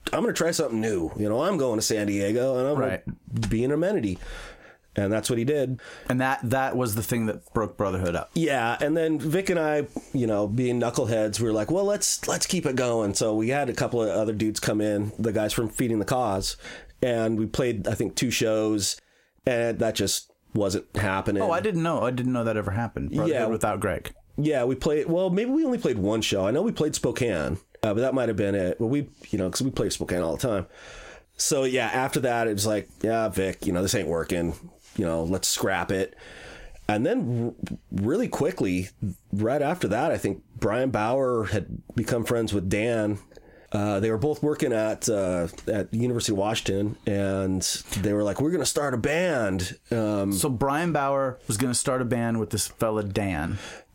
going to try something new, you know, I'm going to San Diego, and I'm right. going to be an amenity." And that's what he did. And that that was the thing that broke Brotherhood up. Yeah, and then Vic and I, you know, being knuckleheads, we were like, "Well, let's let's keep it going." So we had a couple of other dudes come in, the guys from Feeding the Cause, and we played, I think, two shows, and that just. Wasn't happening. Oh, I didn't know. I didn't know that ever happened. Yeah, without Greg. Yeah, we played. Well, maybe we only played one show. I know we played Spokane, uh, but that might have been it. But well, we, you know, because we play Spokane all the time. So yeah, after that, it was like, yeah, Vic, you know, this ain't working. You know, let's scrap it. And then really quickly, right after that, I think Brian Bauer had become friends with Dan. Uh, they were both working at uh, the at University of Washington and they were like, we're going to start a band. Um, so, Brian Bauer was going to start a band with this fella Dan.